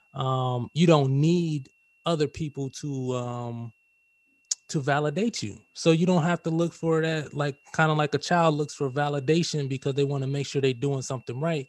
um, you don't need other people to um, to validate you. So you don't have to look for that. Like kind of like a child looks for validation because they want to make sure they're doing something right.